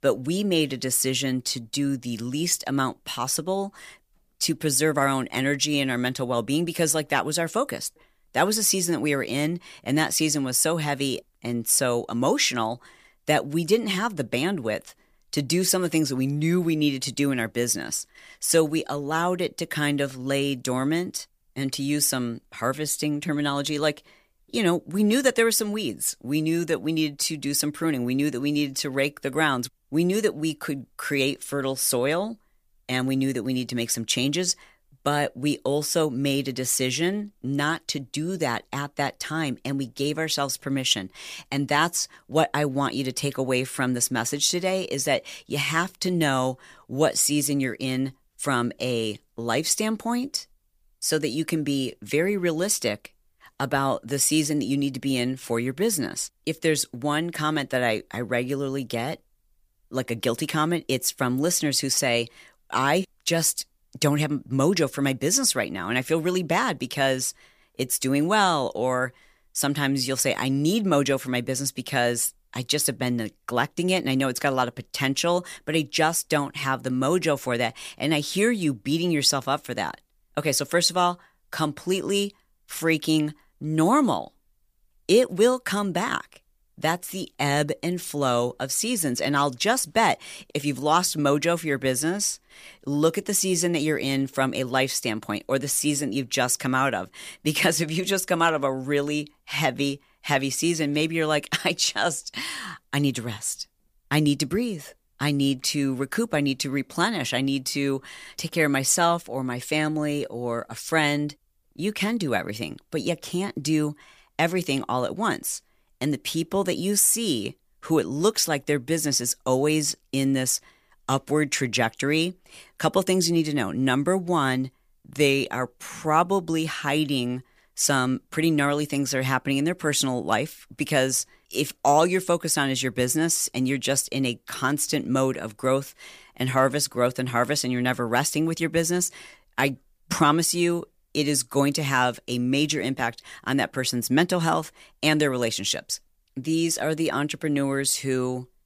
but we made a decision to do the least amount possible to preserve our own energy and our mental well being because, like, that was our focus. That was the season that we were in, and that season was so heavy and so emotional that we didn't have the bandwidth to do some of the things that we knew we needed to do in our business. So we allowed it to kind of lay dormant and to use some harvesting terminology like you know, we knew that there were some weeds. We knew that we needed to do some pruning. We knew that we needed to rake the grounds. We knew that we could create fertile soil and we knew that we need to make some changes but we also made a decision not to do that at that time and we gave ourselves permission and that's what i want you to take away from this message today is that you have to know what season you're in from a life standpoint so that you can be very realistic about the season that you need to be in for your business if there's one comment that i, I regularly get like a guilty comment it's from listeners who say i just don't have mojo for my business right now. And I feel really bad because it's doing well. Or sometimes you'll say, I need mojo for my business because I just have been neglecting it. And I know it's got a lot of potential, but I just don't have the mojo for that. And I hear you beating yourself up for that. Okay, so first of all, completely freaking normal, it will come back that's the ebb and flow of seasons and i'll just bet if you've lost mojo for your business look at the season that you're in from a life standpoint or the season you've just come out of because if you just come out of a really heavy heavy season maybe you're like i just i need to rest i need to breathe i need to recoup i need to replenish i need to take care of myself or my family or a friend you can do everything but you can't do everything all at once and the people that you see who it looks like their business is always in this upward trajectory, a couple of things you need to know. Number one, they are probably hiding some pretty gnarly things that are happening in their personal life because if all you're focused on is your business and you're just in a constant mode of growth and harvest, growth and harvest, and you're never resting with your business, I promise you it is going to have a major impact on that person's mental health and their relationships. These are the entrepreneurs who